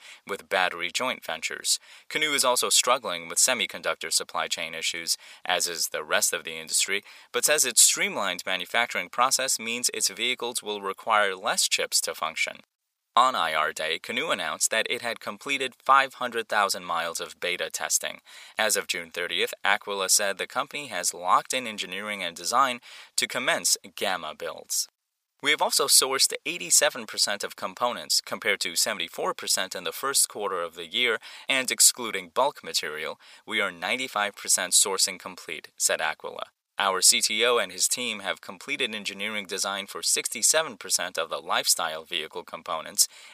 with battery joint ventures. Canoe is also struggling with semiconductor supply chain issues, as is the rest of the industry, but says its streamlined manufacturing process means its vehicles will require less chips to function. On IR day, Canoe announced that it had completed 500,000 miles of beta testing. As of June 30th, Aquila said the company has locked in engineering and design to commence gamma builds. We have also sourced 87% of components, compared to 74% in the first quarter of the year, and excluding bulk material, we are 95% sourcing complete, said Aquila. Our CTO and his team have completed engineering design for 67% of the lifestyle vehicle components